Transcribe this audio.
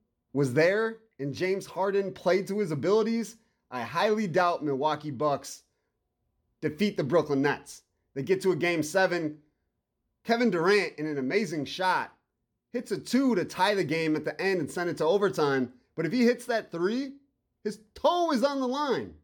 was there and James Harden played to his abilities, I highly doubt Milwaukee Bucks defeat the Brooklyn Nets. They get to a game seven. Kevin Durant, in an amazing shot, hits a two to tie the game at the end and send it to overtime. But if he hits that three, his toe is on the line.